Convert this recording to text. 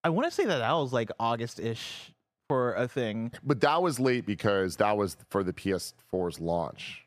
I want to say that that was like August-ish for a thing. But that was late because that was for the PS4's launch,